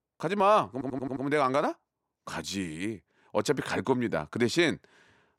가지 마. 그러면 내가 안 가나? 가지. 어차피 갈 겁니다. 그 대신